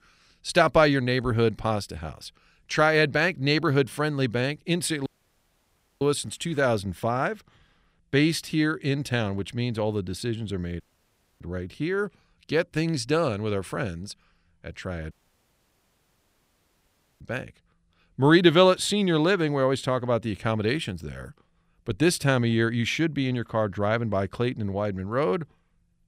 Stop by your neighborhood pasta house. Triad Bank, neighborhood friendly bank in St. Louis since 2005, based here in town, which means all the decisions are made right here. Get things done with our friends at Triad Bank. Marie de Senior Living, we always talk about the accommodations there. But this time of year, you should be in your car driving by Clayton and Wideman Road.